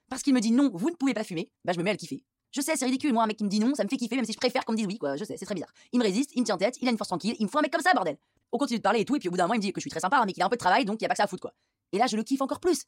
Parce qu'il me dit non, vous ne pouvez pas fumer, bah je me mets à le kiffer. Je sais, c'est ridicule, moi, un mec qui me dit non, ça me fait kiffer, même si je préfère qu'on me dise oui, quoi. Je sais, c'est très bizarre. Il me résiste, il me tient en tête, il a une force tranquille, il me faut un mec comme ça, bordel On continue de parler et tout, et puis au bout d'un moment, il me dit que je suis très sympa, hein, mais qu'il a un peu de travail, donc il n'y a pas que ça à foutre, quoi. Et là, je le kiffe encore plus,